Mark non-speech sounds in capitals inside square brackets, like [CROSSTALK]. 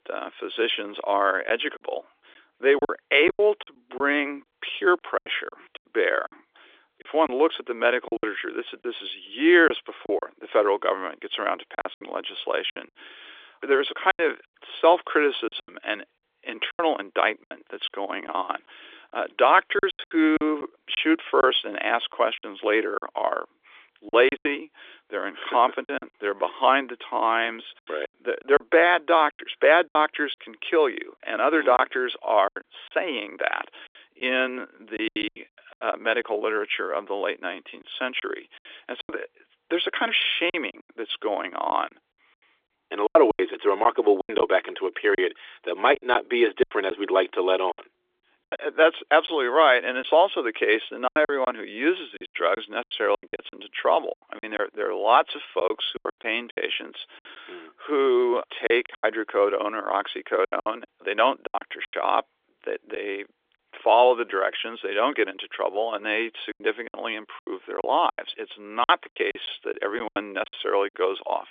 uh, physicians are educable. They were able to bring peer pressure to bear. If one looks at the medical literature, this, this is years before the federal government gets around to passing legislation. There is a kind of self criticism and Internal indictment that's going on. Uh, doctors who shoot first and ask questions later are lazy, they're incompetent, [LAUGHS] they're behind the times. Right. They're bad doctors. Bad doctors can kill you, and other mm-hmm. doctors are saying that in the uh, medical literature of the late 19th century. And so the, there's a kind of shaming that's going on. In a lot of ways, it's a remarkable window back into a period that might not be as different as we'd like to let on. That's absolutely right, and it's also the case that not everyone who uses these drugs necessarily gets into trouble. I mean, there, there are lots of folks who are pain patients mm. who take hydrocodone or oxycodone. They don't doctor shop. That they. they follow the directions, they don't get into trouble, and they significantly improve their lives. It's not the case that everyone necessarily goes off